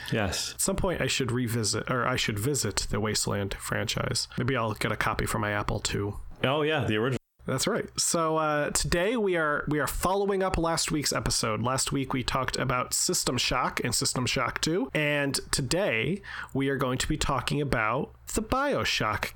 yes, at some point I should revisit or I should visit the Wasteland franchise. Maybe I'll get a copy for my Apple too. Oh yeah, the original. That's right. So uh, today we are we are following up last week's episode. Last week we talked about System Shock and System Shock Two, and today we are going to be talking about. The Bioshock